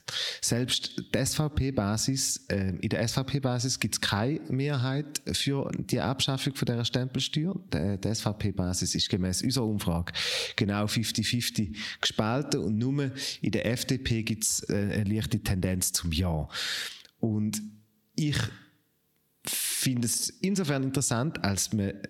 Selbst die SVP-Basis, äh, in der SVP-Basis gibt es keine Mehrheit für die Abschaffung der Stempelsteuer. Die, die SVP-Basis ist gemäß unserer Umfrage genau 50-50 gespalten und nur in der FDP gibt äh, es leichte Tendenz zum Ja. Und ich finde es insofern interessant, als wir